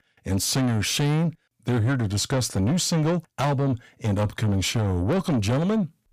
and singer Shane. They're here to discuss the new single, album, and upcoming show. Welcome, gentlemen.